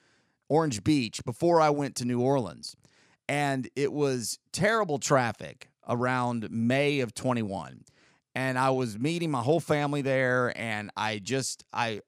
Orange Beach before I went to New Orleans and it was terrible traffic around May of 21 and I was meeting my whole family there and I just I